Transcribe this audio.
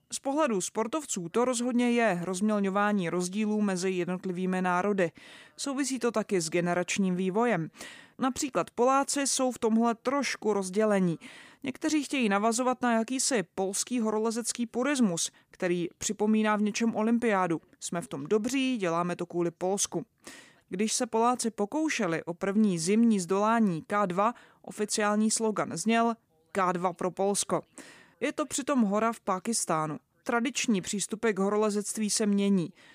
Z pohledu sportovců to rozhodně je rozmělňování rozdílů mezi jednotlivými národy. Souvisí to taky s generačním vývojem. Například Poláci jsou v tomhle trošku rozdělení. Někteří chtějí navazovat na jakýsi polský horolezecký purismus, který připomíná v něčem Olympiádu. Jsme v tom dobří, děláme to kvůli Polsku. Když se Poláci pokoušeli o první zimní zdolání K2, oficiální slogan zněl K2 pro Polsko. Je to přitom hora v Pákistánu. Tradiční přístupy k horolezectví se mění.